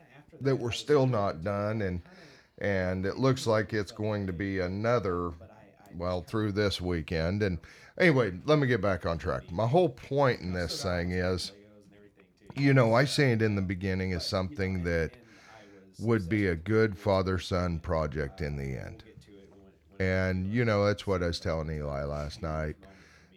that we're still not done, and and it looks like it's going to be another well through this weekend. And anyway, let me get back on track. My whole point in this thing is, you know, I say it in the beginning as something that. Would be a good father son project in the end. And, you know, that's what I was telling Eli last night